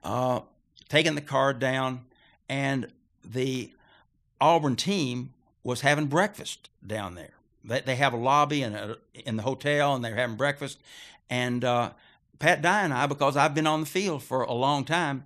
uh, taking the card down, and the Auburn team was having breakfast down there. They they have a lobby in, a, in the hotel, and they're having breakfast. And uh, Pat Dye and I, because I've been on the field for a long time.